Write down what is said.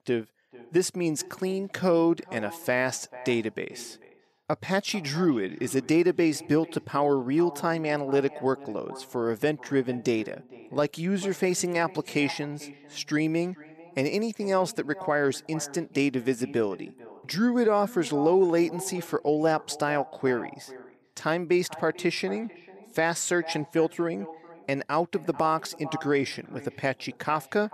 this means clean code and a fast database. Apache Druid is a database built to power real-time analytic workloads for event-driven data, like user-facing applications, streaming, and anything else that requires instant data visibility. Druid offers low latency for OLAP style queries, time based partitioning, fast search and filtering, and out of the box integration with Apache Kafka,